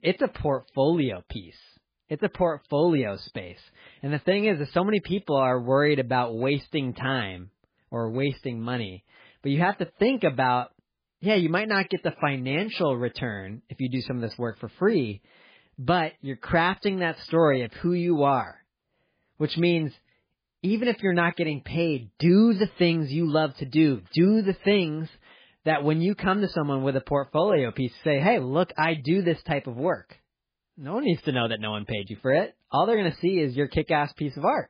it's a portfolio piece. It's a portfolio space, and the thing is, is so many people are worried about wasting time or wasting money, but you have to think about yeah, you might not get the financial return if you do some of this work for free, but you're crafting that story of who you are, which means. Even if you're not getting paid, do the things you love to do. Do the things that when you come to someone with a portfolio piece, say, "Hey, look, I do this type of work." No one needs to know that no one paid you for it. All they're going to see is your kick-ass piece of art.